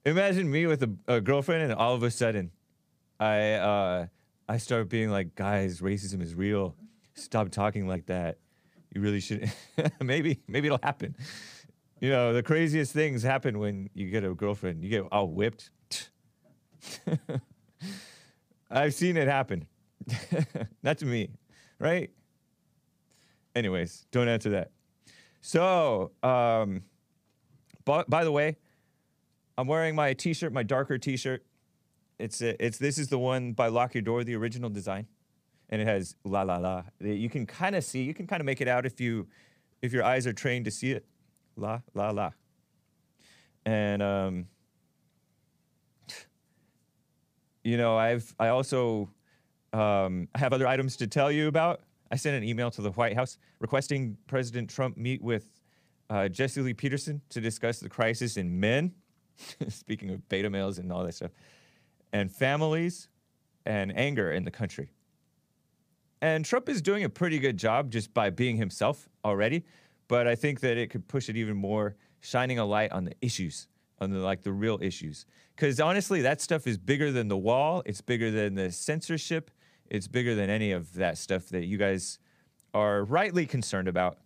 imagine me with a, a girlfriend and all of a sudden I, uh, I start being like guys racism is real stop talking like that you really should maybe maybe it'll happen you know the craziest things happen when you get a girlfriend you get all whipped i've seen it happen not to me right anyways don't answer that so um, b- by the way I'm wearing my T-shirt, my darker T-shirt. It's, a, it's this is the one by Lock Your Door, the original design, and it has la la la. You can kind of see, you can kind of make it out if you, if your eyes are trained to see it, la la la. And um, you know, I've I also um, have other items to tell you about. I sent an email to the White House requesting President Trump meet with. Uh, Jesse Lee Peterson to discuss the crisis in men, speaking of beta males and all that stuff, and families, and anger in the country. And Trump is doing a pretty good job just by being himself already, but I think that it could push it even more, shining a light on the issues, on the, like the real issues. Because honestly, that stuff is bigger than the wall. It's bigger than the censorship. It's bigger than any of that stuff that you guys are rightly concerned about